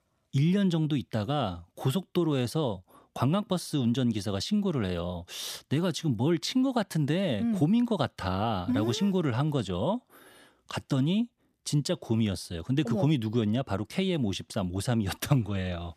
1년 정도 있다가 고속도로에서 관광버스 운전기사가 신고를 해요. 내가 지금 뭘친것 같은데 고민 것 같아라고 음. 신고를 한 거죠. 갔더니. 진짜 곰이었어요. 근데 그 어머. 곰이 누구였냐? 바로 KM53 오삼이였던 거예요.